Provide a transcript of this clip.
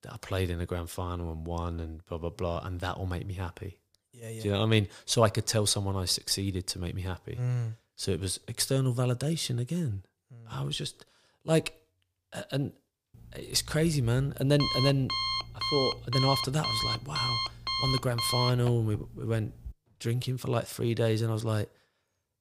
that I played in a grand final and won and blah blah blah, and that will make me happy. Yeah, yeah. Do you know yeah. what I mean? So I could tell someone I succeeded to make me happy. Mm. So it was external validation again. Mm. I was just like, and it's crazy, man. And then and then. I thought, and then after that, I was like, wow, won the grand final and we, we went drinking for like three days. And I was like,